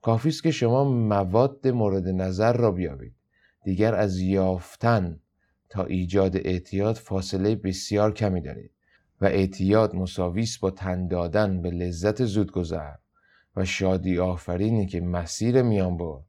کافی است که شما مواد مورد نظر را بیابید دیگر از یافتن تا ایجاد اعتیاد فاصله بسیار کمی دارید و اعتیاد مساویس با تن دادن به لذت زودگذر و شادی آفرینی که مسیر میان با